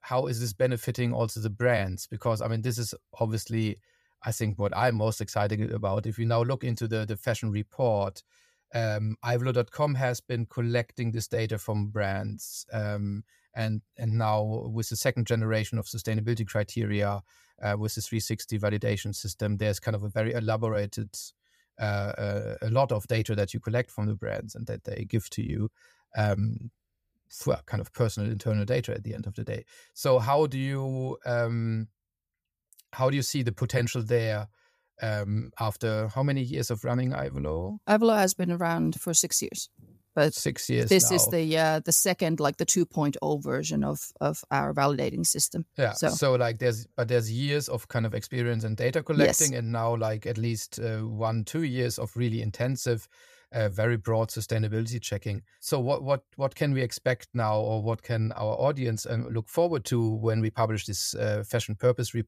how is this benefiting also the brands? Because, I mean, this is obviously, I think what I'm most excited about. If you now look into the, the fashion report, um, Ivlo.com has been collecting this data from brands, um, and and now with the second generation of sustainability criteria, uh, with the 360 validation system, there's kind of a very elaborated, uh, a lot of data that you collect from the brands and that they give to you, um, well, kind of personal internal data at the end of the day. So how do you um, how do you see the potential there? Um, after how many years of running ivelo ivelo has been around for six years but six years this now. is the uh, the second like the 2.0 version of of our validating system yeah so, so like there's but there's years of kind of experience and data collecting yes. and now like at least uh, one two years of really intensive uh, very broad sustainability checking so what, what what can we expect now or what can our audience um, look forward to when we publish this uh, fashion purpose